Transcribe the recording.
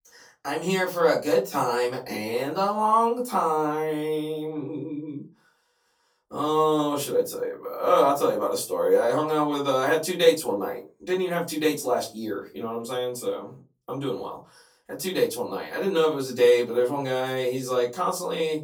I'm here for a good time and a long time Oh, uh, what should I tell you about? Oh, I'll tell you about a story. I hung out with, uh, I had two dates one night. Didn't even have two dates last year. You know what I'm saying? So I'm doing well. Had two dates one night. I didn't know if it was a date, but there's one guy. He's like constantly,